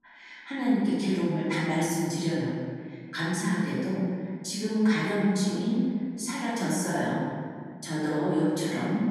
하나님께 괴로움을 다 말씀드려요. 감사하게도 지금은 가려움증이 사라졌어요. 저도 욥처럼